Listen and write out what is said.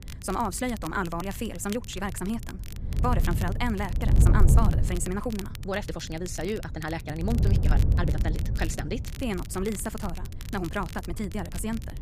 som avslöjat de allvarliga fel som gjorts i verksamheten var det framförallt en läkare som ansvarade för inseminationerna. Vår efterforskning visar ju att den här läkaren i mångt och mycket har arbetat väldigt självständigt. Det är något som Lisa fått höra när hon pratat med tidigare patienter.